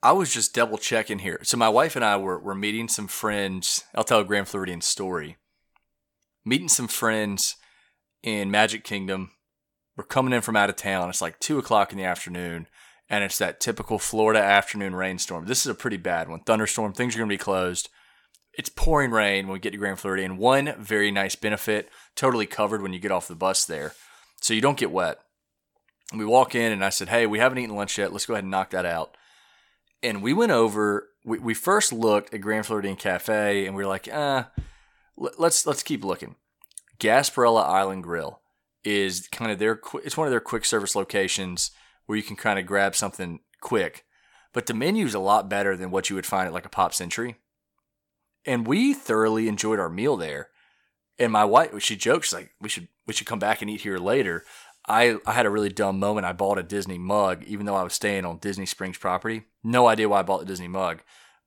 I was just double checking here. So, my wife and I were, were meeting some friends. I'll tell a Grand Floridian story meeting some friends in Magic Kingdom. We're coming in from out of town. It's like two o'clock in the afternoon, and it's that typical Florida afternoon rainstorm. This is a pretty bad one, thunderstorm. Things are going to be closed. It's pouring rain when we get to Grand Floridian. One very nice benefit: totally covered when you get off the bus there, so you don't get wet. We walk in, and I said, "Hey, we haven't eaten lunch yet. Let's go ahead and knock that out." And we went over. We, we first looked at Grand Floridian Cafe, and we were like, "Ah, eh, let's let's keep looking." Gasparilla Island Grill. Is kind of their it's one of their quick service locations where you can kind of grab something quick, but the menu is a lot better than what you would find at like a pop century. And we thoroughly enjoyed our meal there. And my wife, she joked, she's like, we should we should come back and eat here later. I I had a really dumb moment. I bought a Disney mug even though I was staying on Disney Springs property. No idea why I bought the Disney mug,